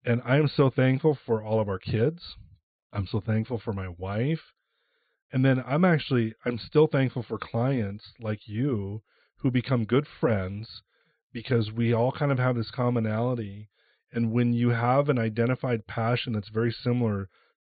And I am so thankful for all of our kids. I'm so thankful for my wife. And then I'm actually I'm still thankful for clients like you who become good friends because we all kind of have this commonality and when you have an identified passion that's very similar